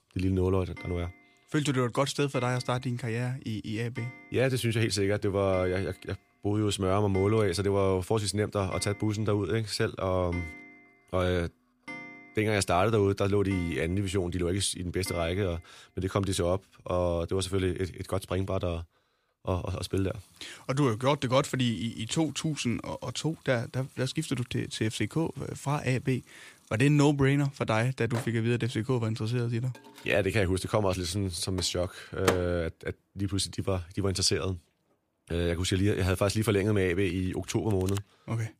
det lille nåler, der nu er. Følte du, det var et godt sted for dig at starte din karriere i, i AB? Ja, det synes jeg helt sikkert. Det var, jeg jeg, jeg boede jo i smør og af, så det var jo forholdsvis nemt at, at tage bussen derud ikke, selv. Og, og øh, dengang jeg startede derude, der lå de i anden division. De lå ikke i den bedste række, og, men det kom de så op. Og det var selvfølgelig et, et godt springbræt at... Og, og spille der. Og du har jo gjort det godt, fordi i, i 2002, der, der, der skiftede du til, til FCK fra AB. Var det en no-brainer for dig, da du fik at vide, at FCK var interesseret i dig? Ja, det kan jeg huske. Det kom også lidt sådan som et chok, øh, at, at lige pludselig de var, de var interesseret. Uh, jeg kunne sige lige jeg havde faktisk lige forlænget med AB i oktober måned. Okay.